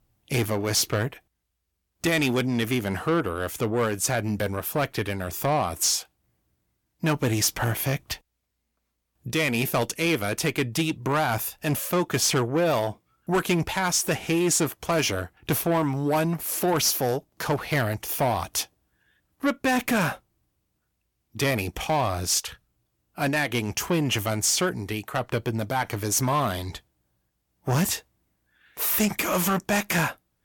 Ava whispered. Danny wouldn't have even heard her if the words hadn't been reflected in her thoughts. Nobody's perfect. Danny felt Ava take a deep breath and focus her will, working past the haze of pleasure to form one forceful, coherent thought. Rebecca! Danny paused. A nagging twinge of uncertainty crept up in the back of his mind. What? Think of Rebecca!